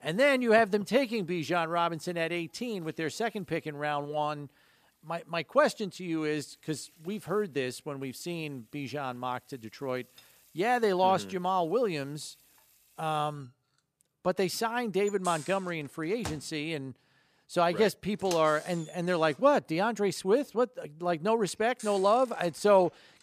And then you have them taking Bijan Robinson at 18 with their second pick in round one. My, my question to you is, because we've heard this when we've seen Bijan mock to Detroit. Yeah, they lost mm-hmm. Jamal Williams. Um, but they signed David Montgomery in free agency. and so I right. guess people are and, and they're like, what? DeAndre Swift what like no respect, no love. And so